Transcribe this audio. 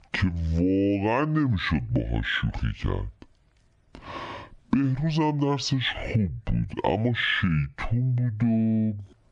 که واقعا نمیشد باهاش شوخی کرد بهروز هم درسش خوب بود اما شیطون بود و